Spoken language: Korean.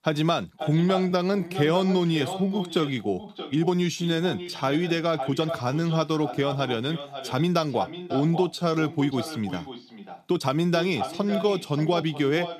하지만, 공명당은 개헌 논의에 소극적이고, 일본 유신에는 자위대가 교전 가능하도록 개헌하려는 자민당과 온도차를 보이고 있습니다. 또 자민당이 선거 전과 비교해